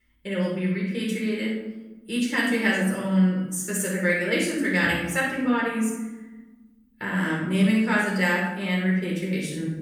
and it will be repatriated. Each country has its own specific regulations regarding accepting bodies um, naming a cause of death and repatriation